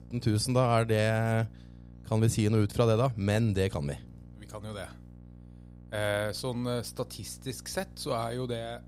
vi kan vi si noe ut fra det. da? Men det kan vi. Vi kan jo det. Eh, sånn Statistisk sett så er jo det